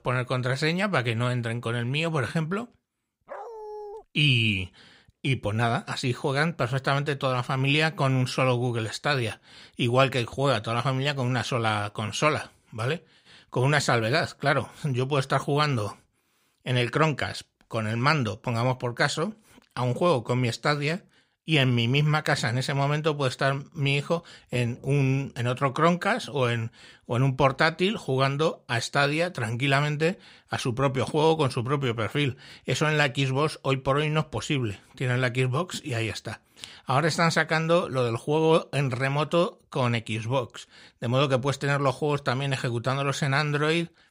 poner contraseña para que no entren con el mío, por ejemplo. Y... Y pues nada, así juegan perfectamente toda la familia con un solo Google Stadia. Igual que juega toda la familia con una sola consola, ¿vale? Con una salvedad, claro. Yo puedo estar jugando en el Chromecast con el mando, pongamos por caso, a un juego con mi Stadia. Y en mi misma casa, en ese momento, puede estar mi hijo en, un, en otro Chromecast o en, o en un portátil jugando a Stadia tranquilamente a su propio juego con su propio perfil. Eso en la Xbox hoy por hoy no es posible. Tienen la Xbox y ahí está. Ahora están sacando lo del juego en remoto con Xbox. De modo que puedes tener los juegos también ejecutándolos en Android.